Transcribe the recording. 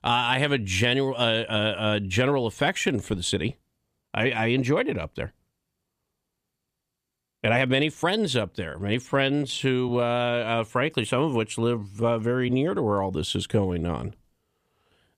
uh, I have a, genu- uh, a, a general affection for the city. I, I enjoyed it up there. And I have many friends up there, many friends who, uh, uh, frankly, some of which live uh, very near to where all this is going on.